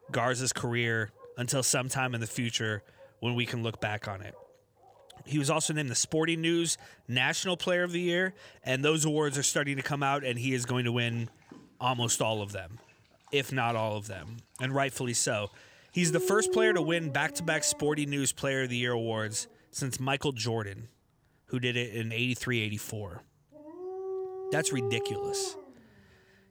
Garza's career until sometime in the future when we can look back on it. He was also named the Sporting News National Player of the Year, and those awards are starting to come out, and he is going to win almost all of them, if not all of them, and rightfully so. He's the first player to win back to back Sporting News Player of the Year awards since Michael Jordan, who did it in 83 84. That's ridiculous.